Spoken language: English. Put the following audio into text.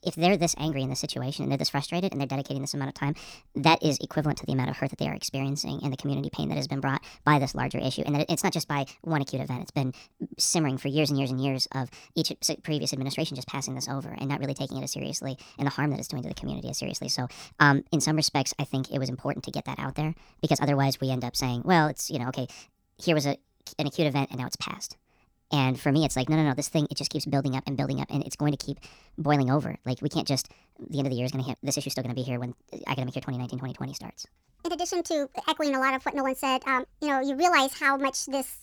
if they're this angry in this situation and they're this frustrated and they're dedicating this amount of time, that is equivalent to the amount of hurt that they are experiencing and the community pain that has been brought by this larger issue. And that it's not just by one acute event, it's been simmering for years and years and years of each previous administration just passing this over and not really taking it as seriously and the harm that it's doing to the community as seriously so um in some respects i think it was important to get that out there because otherwise we end up saying well it's you know okay here was a an acute event and now it's passed and for me it's like no no no this thing it just keeps building up and building up and it's going to keep, boiling over. Like, we can't just, the end of the year is going to hit, this issue is still going to be here when academic year 2019-2020 starts. In addition to echoing a lot of what Nolan said, um, you know, you realize how much this